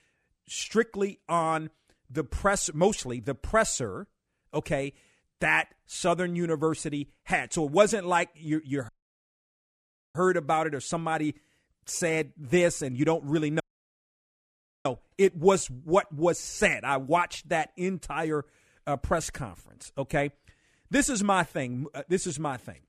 Strictly on the press, mostly the presser, okay, that Southern University had. So it wasn't like you, you heard about it or somebody said this and you don't really know. It was what was said. I watched that entire uh, press conference, okay? This is my thing. Uh, this is my thing.